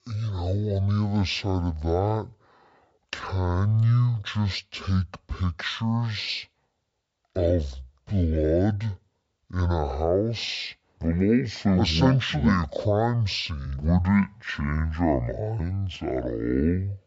you know, on the other side of that, can you just take pictures of blood in a house? Well, also, essentially, would, a crime scene. Would it change our minds at all?